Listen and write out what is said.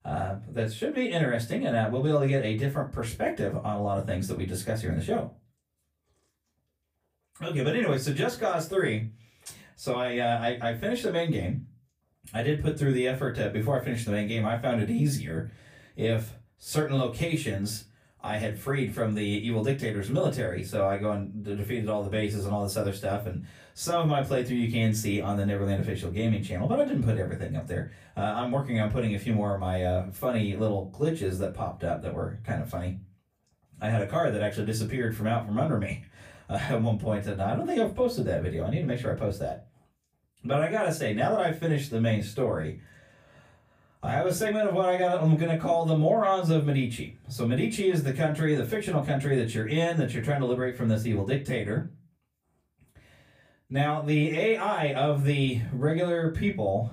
that should be interesting, and uh, we'll be able to get a different perspective on a lot of things that we discuss here in the show. Okay, but anyway, so Just Cause Three. So I uh, I, I finished the main game. I did put through the effort to, before I finished the main game. I found it easier if certain locations. I had freed from the evil dictator's military, so I go and de- defeated all the bases and all this other stuff. And some of my playthrough you can see on the Neverland official gaming channel, but I didn't put everything up there. Uh, I'm working on putting a few more of my uh, funny little glitches that popped up that were kind of funny. I had a car that actually disappeared from out from under me uh, at one point, and I don't think I've posted that video. I need to make sure I post that. But I gotta say, now that I've finished the main story i have a segment of what I got, i'm going to call the morons of medici so medici is the country the fictional country that you're in that you're trying to liberate from this evil dictator now the ai of the regular people